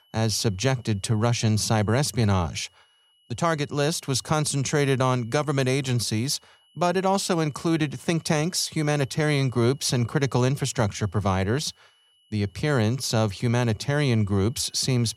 as subjected to Russian cyber espionage. The target list was concentrated on government agencies. But it also included think tanks, humanitarian groups, and critical infrastructure providers. The appearance of humanitarian groups seems